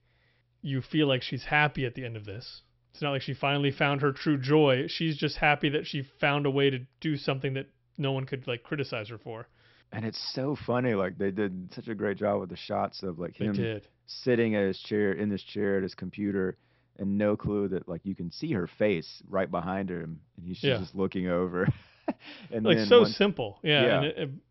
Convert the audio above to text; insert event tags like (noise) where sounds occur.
you feel like she's happy at the end of this. It's not like she finally found her true joy. She's just happy that she found a way to do something that no one could like criticize her for. And it's so funny. Like they did such a great job with the shots of like him sitting at his chair, in this chair at his computer. And no clue that like you can see her face right behind him and he's just, yeah. just looking over. (laughs) and like then so one... simple. Yeah. yeah. And it, it